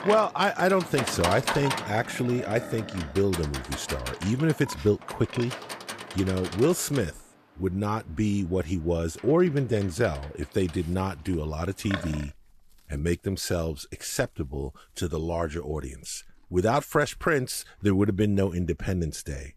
Well, I, I don't think so. I think, actually, I think you build a movie star, even if it's built quickly. You know, Will Smith would not be what he was, or even Denzel, if they did not do a lot of TV and make themselves acceptable to the larger audience. Without Fresh Prince, there would have been no Independence Day.